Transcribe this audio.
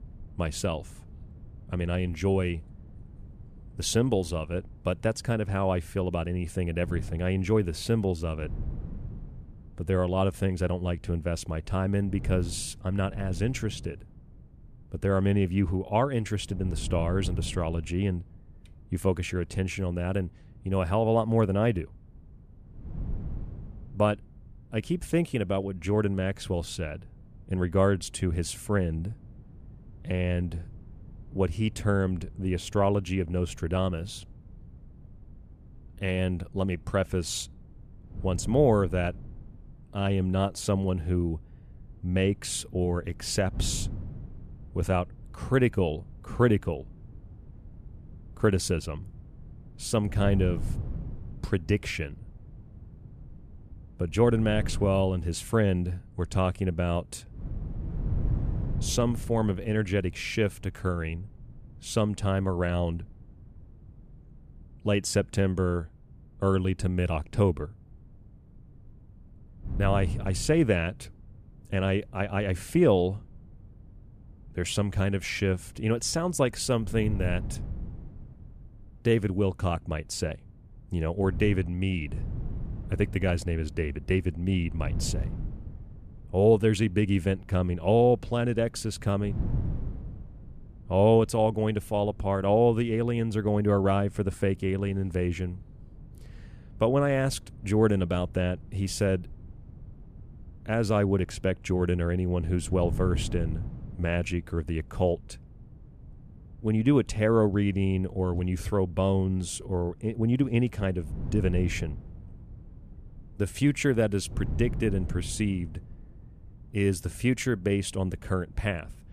Myself. I mean, I enjoy the symbols of it, but that's kind of how I feel about anything and everything. I enjoy the symbols of it, but there are a lot of things I don't like to invest my time in because I'm not as interested. But there are many of you who are interested in the stars and astrology, and you focus your attention on that, and you know a hell of a lot more than I do. But I keep thinking about what Jordan Maxwell said in regards to his friend. And what he termed the astrology of Nostradamus. And let me preface once more that I am not someone who makes or accepts, without critical, critical criticism, some kind of prediction. But Jordan Maxwell and his friend were talking about. Some form of energetic shift occurring sometime around late September, early to mid October. Now, I, I say that and I, I, I feel there's some kind of shift. You know, it sounds like something that David Wilcock might say, you know, or David Mead. I think the guy's name is David. David Mead might say. Oh, there's a big event coming. Oh, Planet X is coming. Oh, it's all going to fall apart. All the aliens are going to arrive for the fake alien invasion. But when I asked Jordan about that, he said, as I would expect, Jordan, or anyone who's well versed in magic or the occult, when you do a tarot reading or when you throw bones or in- when you do any kind of divination, the future that is predicted and perceived. Is the future based on the current path?